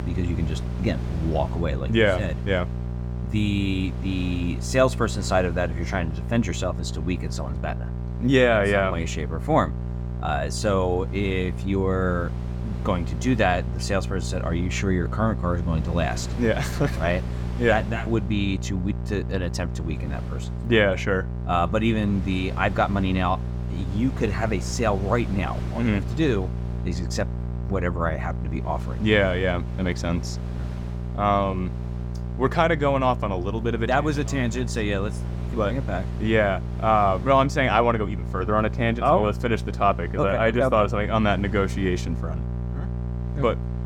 because you can just, again, walk away, like yeah, you said. Yeah. The the salesperson side of that, if you're trying to defend yourself, is to weaken someone's Batna. Yeah, in yeah. Some way, shape, or form. Uh, so if you're going to do that the salesperson said are you sure your current car is going to last yeah right Yeah, that, that would be to, weak to an attempt to weaken that person yeah sure uh, but even the i've got money now you could have a sale right now all mm-hmm. you have to do is accept whatever i happen to be offering yeah yeah that makes sense Um, we're kind of going off on a little bit of it that was a tangent so yeah let's we can but, bring it back yeah well uh, i'm saying i want to go even further on a tangent so oh. well, let's finish the topic okay. I, I just yep. thought it was like on that negotiation front but